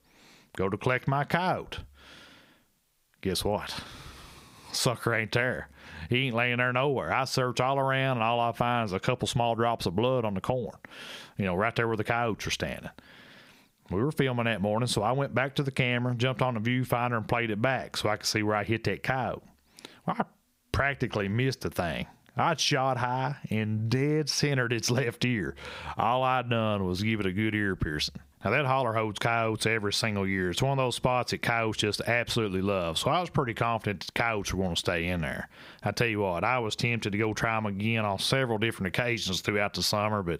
go to collect my coyote. Guess what? Sucker ain't there. He ain't laying there nowhere. I searched all around, and all I find is a couple small drops of blood on the corn, you know, right there where the coyotes are standing. We were filming that morning, so I went back to the camera, jumped on the viewfinder, and played it back so I could see where I hit that coyote. Well, I practically missed the thing. i shot high and dead centered its left ear. All I'd done was give it a good ear piercing. Now, that holler holds coyotes every single year. It's one of those spots that coyotes just absolutely love, so I was pretty confident that coyotes were going to stay in there. I tell you what, I was tempted to go try them again on several different occasions throughout the summer,